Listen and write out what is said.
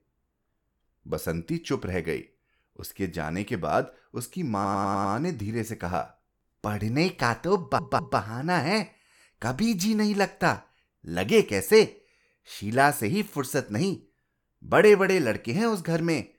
बसंती चुप रह गई उसके जाने के बाद उसकी मां ने धीरे से कहा पढ़ने का तो बहाना है कभी जी नहीं लगता लगे कैसे शीला से ही फुर्सत नहीं बड़े बड़े लड़के हैं उस घर में